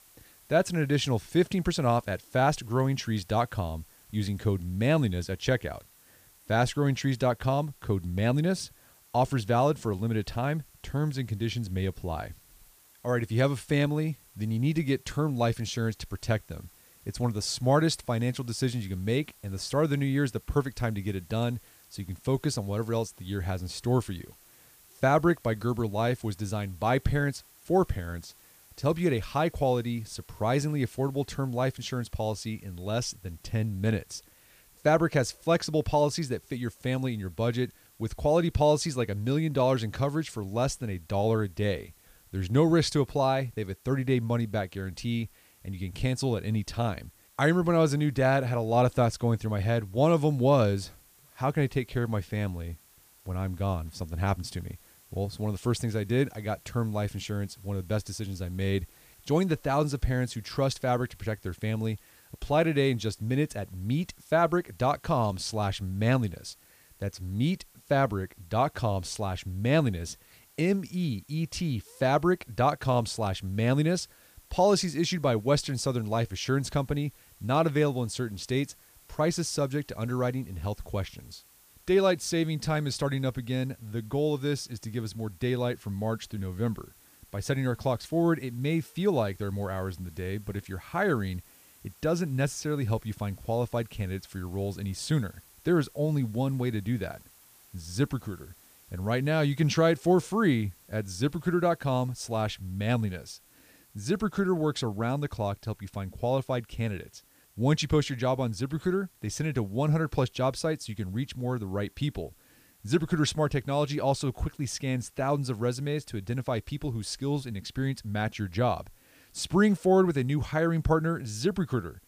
That's an additional 15% off at fastgrowingtrees.com using code manliness at checkout. Fastgrowingtrees.com, code manliness, offers valid for a limited time, terms and conditions may apply. All right, if you have a family, then you need to get term life insurance to protect them. It's one of the smartest financial decisions you can make, and the start of the new year is the perfect time to get it done so you can focus on whatever else the year has in store for you. Fabric by Gerber Life was designed by parents for parents to help you get a high quality, surprisingly affordable term life insurance policy in less than 10 minutes. Fabric has flexible policies that fit your family and your budget, with quality policies like a million dollars in coverage for less than a dollar a day. There's no risk to apply. They've a 30-day money-back guarantee and you can cancel at any time. I remember when I was a new dad, I had a lot of thoughts going through my head. One of them was, how can I take care of my family when I'm gone if something happens to me? Well, so one of the first things I did, I got term life insurance, one of the best decisions I made. Join the thousands of parents who trust Fabric to protect their family. Apply today in just minutes at meatfabric.com/manliness. That's meatfabric.com/manliness. M-E-E-T fabric.com slash manliness. Policies issued by Western Southern Life Assurance Company, not available in certain states. Prices subject to underwriting and health questions. Daylight saving time is starting up again. The goal of this is to give us more daylight from March through November. By setting our clocks forward, it may feel like there are more hours in the day, but if you're hiring, it doesn't necessarily help you find qualified candidates for your roles any sooner. There is only one way to do that. ZipRecruiter. And right now, you can try it for free at ZipRecruiter.com/manliness. ZipRecruiter works around the clock to help you find qualified candidates. Once you post your job on ZipRecruiter, they send it to 100 plus job sites so you can reach more of the right people. ZipRecruiter's smart technology also quickly scans thousands of resumes to identify people whose skills and experience match your job. Spring forward with a new hiring partner, ZipRecruiter,